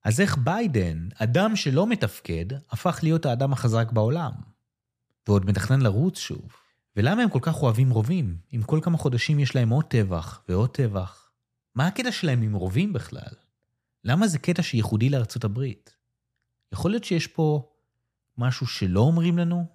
אז איך ביידן, אדם שלא מתפקד, הפך להיות האדם החזק בעולם? ועוד מתכנן לרוץ שוב. ולמה הם כל כך אוהבים רובים, אם כל כמה חודשים יש להם עוד טבח ועוד טבח? מה הקטע שלהם עם רובים בכלל? למה זה קטע שייחודי לארצות הברית? יכול להיות שיש פה משהו שלא אומרים לנו?